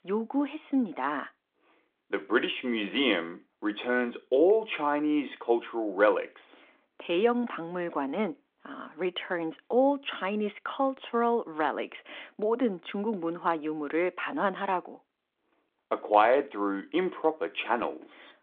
요구했습니다. The British Museum returns all Chinese cultural relics. 대영 박물관은 아, returns all Chinese cultural relics. 모든 중국 문화 유물을 반환하라고. Acquired through improper channels.